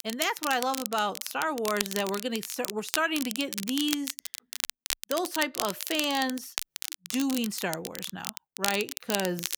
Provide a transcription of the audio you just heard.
And that's what I love about Star Wars is that we're going to start we're starting to get these those type of fans doing Star Wars now, right? Cuz